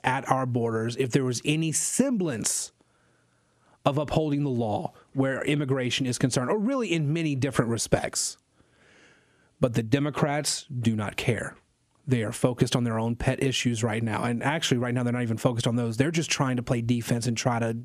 at our borders if there was any semblance of upholding the law where immigration is concerned, or really in many different respects. But the Democrats do not care. They are focused on their own pet issues right now. And actually, right now, they're not even focused on those. They're just trying to play defense and try to